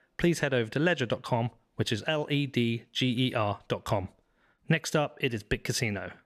please head over to ledger.com which is l-e-d-g-e-r.com next up it is bit casino